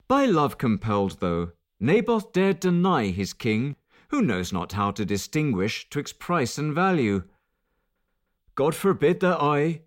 By love compelled, though, Naboth dared deny his king, who knows not how to distinguish twixt price and value. God forbid that I,